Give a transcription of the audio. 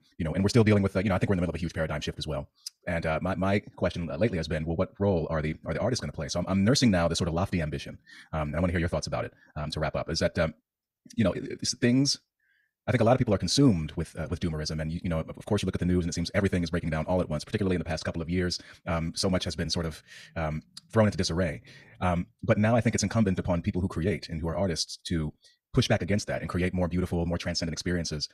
you know and we're still dealing with uh, you know I think we're in the middle of a huge paradigm shift as well. and uh, my my question lately has been, well, what role are the, are the artists going to play? so I'm, I'm nursing now this sort of lofty ambition, um, and I want to hear your thoughts about it um, to wrap up, is that um, you know it, things. I think a lot of people are consumed with uh, with doomerism, and you, you know, of, of course, you look at the news, and it seems everything is breaking down all at once. Particularly in the past couple of years, um, so much has been sort of um, thrown into disarray. Um, but now, I think it's incumbent upon people who create and who are artists to push back against that and create more beautiful, more transcendent experiences,